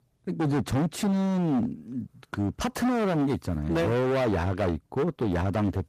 이제 정치는 그 파트너라는 게 있잖아요. 여와 야가 있고 또 야당